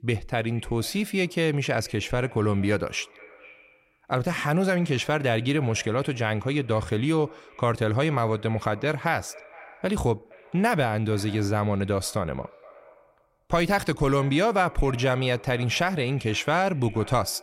بهترین توصیفیه که میشه از کشور کلمبیا داشت البته هنوز این کشور درگیر مشکلات و جنگ های داخلی و کارتل های مواد مخدر هست ولی خب نه به اندازه زمان داستان ما پایتخت کلمبیا و پرجمعیت ترین شهر این کشور